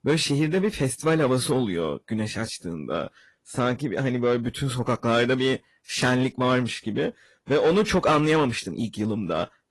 böyle şehirde bir festival havası oluyor güneş açtığında. Sanki bir, hani böyle bütün sokaklarda bir şenlik varmış gibi ve onu çok anlayamamıştım ilk yılımda.